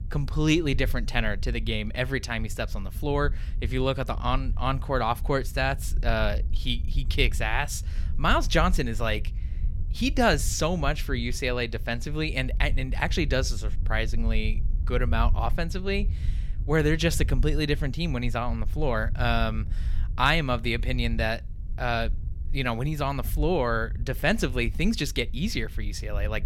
completely different tenor to the game every time he steps on the floor. If you look at the on, on court, off court stats, uh he he kicks ass. Miles Johnson is like he does so much for UCLA defensively and and actually does a surprisingly good amount offensively, where they're just a completely different team when he's out on the floor. Um, I am of the opinion that uh You know, when he's on the floor defensively, things just get easier for UCLA.